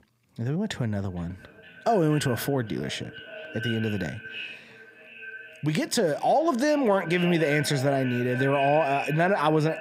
And then we went to another one. Oh, we went to a Ford dealership at the end of the day. We get to all of them weren't giving me the answers that I needed. They were all, uh, none of, I wasn't